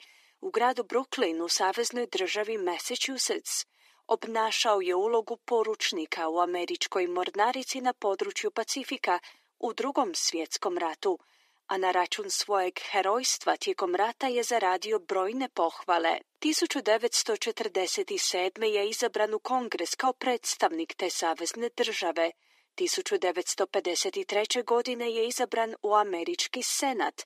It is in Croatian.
u gradu Brooklyn u saveznoj državi Massachusetts. Obnašao je ulogu poručnika u američkoj mornarici na području Pacifika u drugom svjetskom ratu, a na račun svojeg herojstva tijekom rata je zaradio brojne pohvale. 1947. je izabran u kongres kao predstavnik te savezne države. 1953. godine je izabran u američki senat